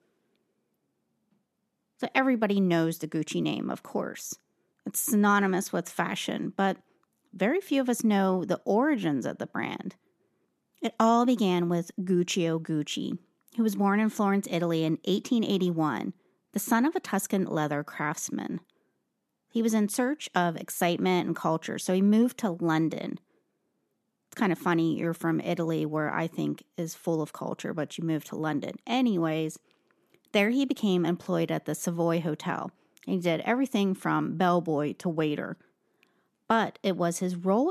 So, everybody knows the Gucci name, of course. It's synonymous with fashion, but very few of us know the origins of the brand. It all began with Guccio Gucci, who was born in Florence, Italy in 1881, the son of a Tuscan leather craftsman. He was in search of excitement and culture, so he moved to London. It's kind of funny you're from Italy where I think is full of culture but you moved to London. Anyways, there he became employed at the Savoy Hotel. He did everything from bellboy to waiter. But it was his role